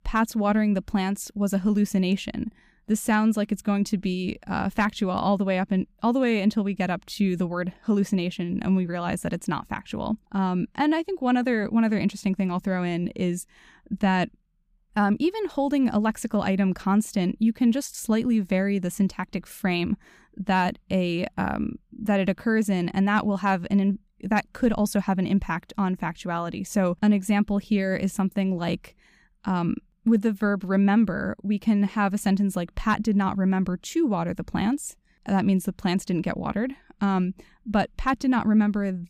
Pat's watering the plants was a hallucination. This sounds like it's going to be uh, factual all the way up and all the way until we get up to the word hallucination and we realize that it's not factual. Um, and I think one other one other interesting thing I'll throw in is that. Um, even holding a lexical item constant, you can just slightly vary the syntactic frame that, a, um, that it occurs in, and that, will have an in- that could also have an impact on factuality. So, an example here is something like um, with the verb remember, we can have a sentence like Pat did not remember to water the plants. That means the plants didn't get watered. Um, but Pat did not remember